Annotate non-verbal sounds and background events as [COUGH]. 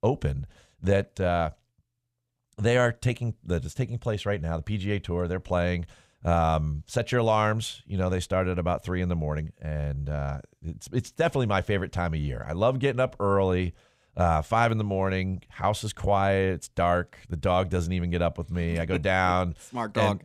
Open that uh, they are taking that is taking place right now. The PGA Tour. They're playing. Um, Set your alarms. You know, they start at about three in the morning, and uh, it's, it's definitely my favorite time of year. I love getting up early. Uh, five in the morning, house is quiet, it's dark, the dog doesn't even get up with me. I go down. [LAUGHS] Smart dog.